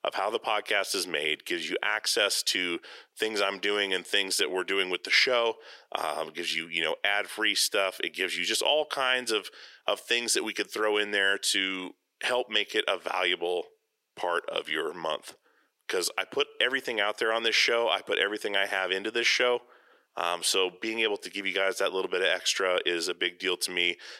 of how the podcast is made gives you access to things i'm doing and things that we're doing with the show um, gives you you know ad-free stuff it gives you just all kinds of of things that we could throw in there to help make it a valuable part of your month because i put everything out there on this show i put everything i have into this show um, so, being able to give you guys that little bit of extra is a big deal to me.